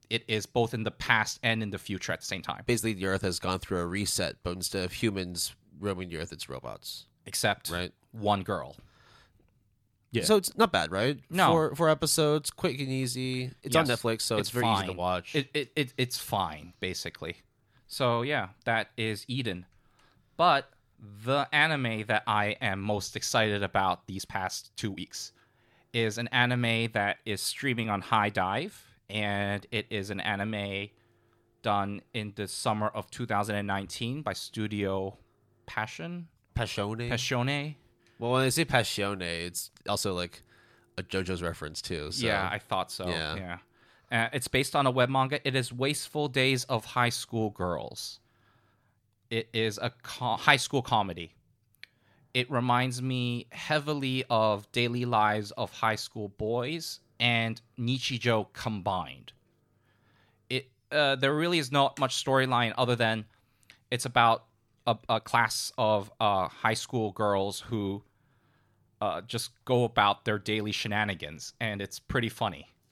it is both in the past and in the future at the same time. Basically, the Earth has gone through a reset, but instead of humans roaming the Earth, it's robots, except right. one girl. Yeah. So it's not bad, right? No. Four, four episodes, quick and easy. It's yes. on Netflix, so it's, it's very fine. easy to watch. It, it, it, it's fine, basically. So, yeah, that is Eden. But the anime that I am most excited about these past two weeks is an anime that is streaming on High Dive, and it is an anime done in the summer of 2019 by Studio Passion. Passione. Passione. Well, when they say Passione, it's also like a JoJo's reference too. So. Yeah, I thought so. Yeah, yeah. Uh, it's based on a web manga. It is wasteful days of high school girls. It is a co- high school comedy. It reminds me heavily of Daily Lives of High School Boys and nichi Jo combined. It uh, there really is not much storyline other than it's about. A, a class of uh, high school girls who uh, just go about their daily shenanigans, and it's pretty funny.